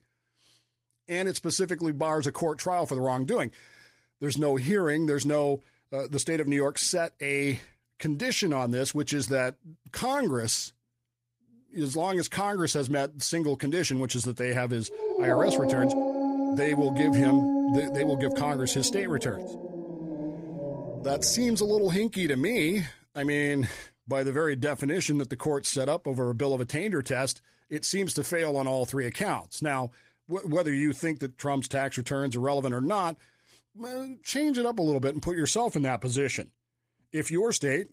and it specifically bars a court trial for the wrongdoing there's no hearing there's no uh, the state of New York set a Condition on this, which is that Congress, as long as Congress has met single condition, which is that they have his IRS returns, they will give him, they will give Congress his state returns. That seems a little hinky to me. I mean, by the very definition that the court set up over a bill of attainder test, it seems to fail on all three accounts. Now, wh- whether you think that Trump's tax returns are relevant or not, change it up a little bit and put yourself in that position. If your state,